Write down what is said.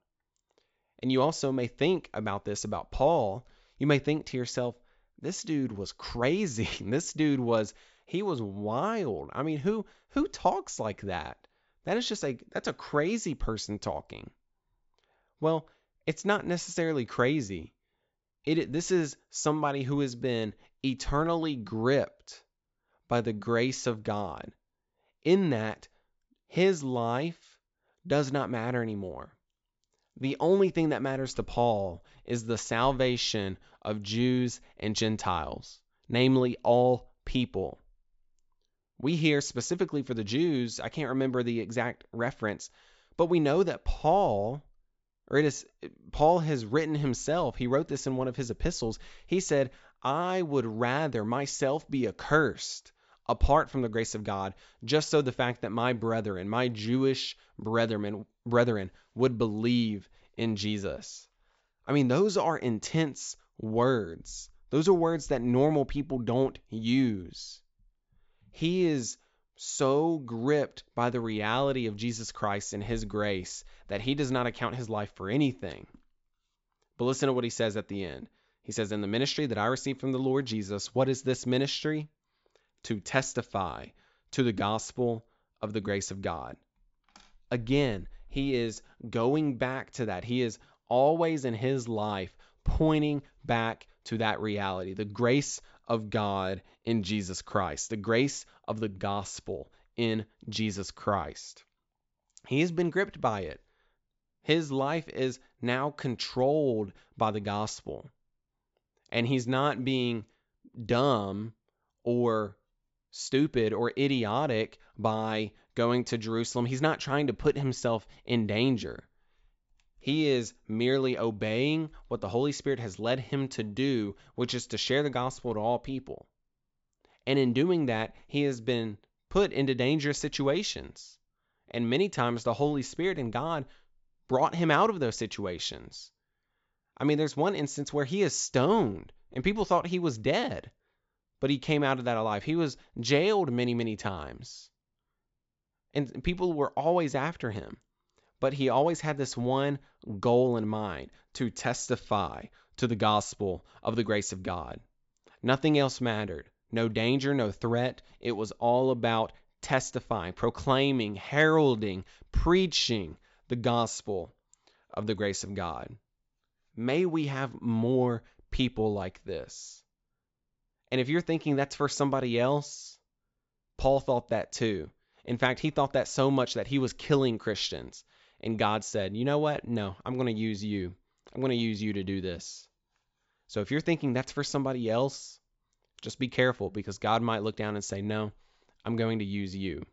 And you also may think about this about Paul. You may think to yourself, "This dude was crazy. this dude was he was wild." I mean, who who talks like that? that is just like that's a crazy person talking well it's not necessarily crazy it, this is somebody who has been eternally gripped by the grace of god in that his life does not matter anymore the only thing that matters to paul is the salvation of jews and gentiles namely all people we hear specifically for the Jews. I can't remember the exact reference, but we know that Paul, or it is Paul, has written himself. He wrote this in one of his epistles. He said, "I would rather myself be accursed apart from the grace of God, just so the fact that my brethren, my Jewish brethren, brethren would believe in Jesus." I mean, those are intense words. Those are words that normal people don't use. He is so gripped by the reality of Jesus Christ and his grace that he does not account his life for anything. But listen to what he says at the end. He says, In the ministry that I received from the Lord Jesus, what is this ministry? To testify to the gospel of the grace of God. Again, he is going back to that. He is always in his life pointing back to. To that reality, the grace of God in Jesus Christ, the grace of the gospel in Jesus Christ. He has been gripped by it. His life is now controlled by the gospel. And he's not being dumb or stupid or idiotic by going to Jerusalem. He's not trying to put himself in danger. He is merely obeying what the Holy Spirit has led him to do, which is to share the gospel to all people. And in doing that, he has been put into dangerous situations. And many times the Holy Spirit and God brought him out of those situations. I mean, there's one instance where he is stoned, and people thought he was dead, but he came out of that alive. He was jailed many, many times, and people were always after him. But he always had this one goal in mind to testify to the gospel of the grace of God. Nothing else mattered. No danger, no threat. It was all about testifying, proclaiming, heralding, preaching the gospel of the grace of God. May we have more people like this. And if you're thinking that's for somebody else, Paul thought that too. In fact, he thought that so much that he was killing Christians. And God said, You know what? No, I'm going to use you. I'm going to use you to do this. So if you're thinking that's for somebody else, just be careful because God might look down and say, No, I'm going to use you.